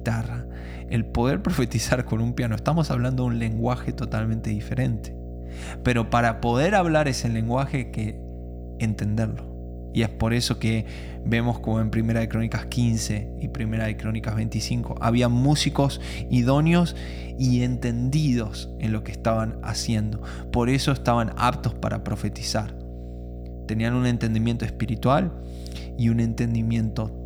el poder profetizar con un piano. Estamos hablando un lenguaje totalmente diferente, pero para poder hablar ese lenguaje, que entenderlo. Y es por eso que vemos como en Primera de Crónicas 15 y Primera de Crónicas 25 había músicos idóneos y entendidos en lo que estaban haciendo. Por eso estaban aptos para profetizar. Tenían un entendimiento espiritual y un entendimiento